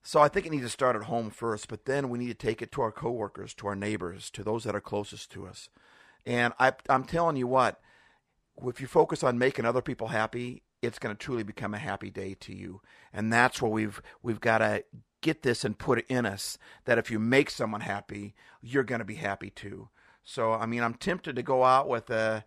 So, I think it needs to start at home first, but then we need to take it to our coworkers, to our neighbors, to those that are closest to us. And I, I'm telling you what, if you focus on making other people happy, it's going to truly become a happy day to you. And that's where we've, we've got to get this and put it in us that if you make someone happy, you're going to be happy too. So, I mean, I'm tempted to go out with uh,